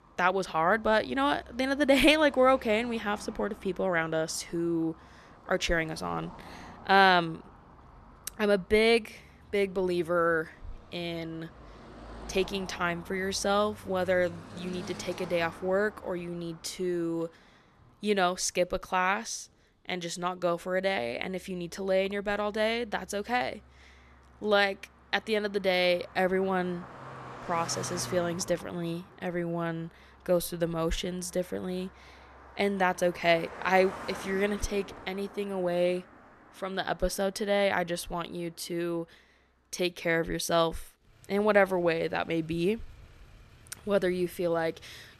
that was hard, but you know what? At the end of the day, like, we're okay and we have supportive people around us who are cheering us on. Um, I'm a big, big believer in taking time for yourself, whether you need to take a day off work or you need to, you know, skip a class and just not go for a day and if you need to lay in your bed all day that's okay. Like at the end of the day, everyone processes feelings differently. Everyone goes through the motions differently and that's okay. I if you're going to take anything away from the episode today, I just want you to take care of yourself in whatever way that may be. Whether you feel like